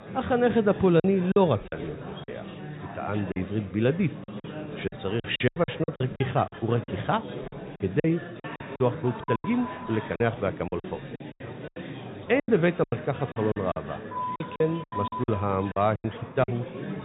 אך הנכד הפולני לא רצה להיות רוקח, הוא טען בעברית בלעדית. שצריך שבע שנות רכיכה ורכיכה כדי לפתוח באופטלגין ולקנח באקמול פורטה. אין בבית המרקחת חלון ראווה, על כן מסלול ההמראה הנחיתה הוא